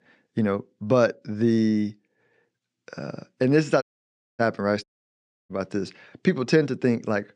you know. But the uh, and this is how happen, right? Steve about this. People tend to think like,